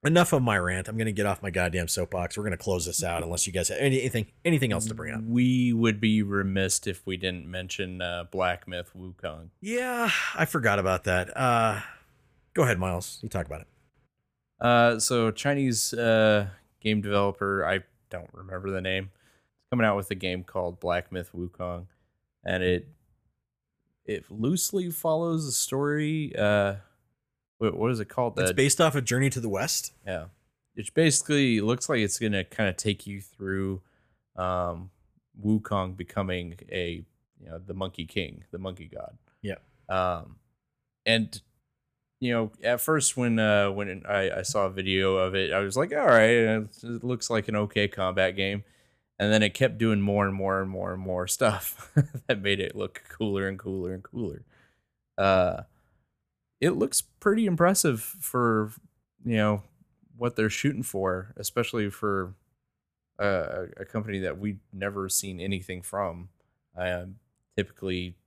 Enough of my rant. I'm going to get off my goddamn soapbox. We're going to close this out unless you guys have anything anything else to bring up. We would be remiss if we didn't mention uh, Black Myth Wukong. Yeah, I forgot about that. Uh Go ahead, Miles. You talk about it. Uh so Chinese uh game developer I don't remember the name. It's coming out with a game called Black Myth Wukong, and it it loosely follows the story. Uh, what is it called? That's uh, based off a of Journey to the West. Yeah, it basically looks like it's gonna kind of take you through um, Wukong becoming a you know the Monkey King, the Monkey God. Yeah, um, and you know at first when uh when it, I, I saw a video of it i was like all right it looks like an okay combat game and then it kept doing more and more and more and more stuff that made it look cooler and cooler and cooler uh it looks pretty impressive for you know what they're shooting for especially for uh, a company that we've never seen anything from uh, typically